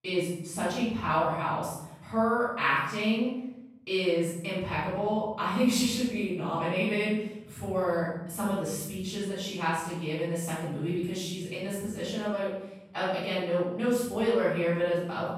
is such a powerhouse her acting is impeccable i think she should be nominated for some of the speeches that she has to give in the second movie because she's in this position of a of, again, no no spoiler here, but as of